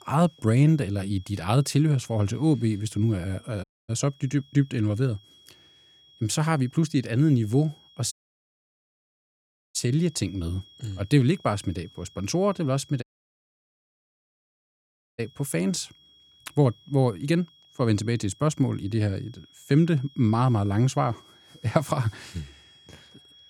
eget brand eller i dit eget tilhørsforhold til OB, hvis du nu er, er så dybt, dybt involveret, jamen så har vi pludselig et andet niveau at sælge ting med. Mm. Og det vil ikke bare smide dag på sponsorer, det vil også smide dag på fans, hvor hvor igen, for at vende tilbage til et spørgsmål i det her femte meget, meget lange svar herfra, mm.